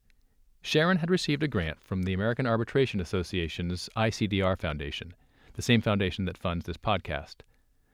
Sharon had received a grant from the American Arbitration Association's ICDR Foundation, the same foundation that funds this podcast.